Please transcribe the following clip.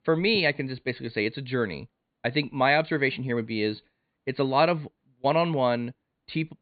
for me i can just basically say it's a journey i think my observation here would be is it's a lot of one on one